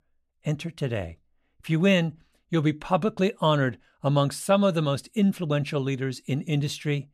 enter today. If you win, you'll be publicly honored amongst some of the most influential leaders in industry.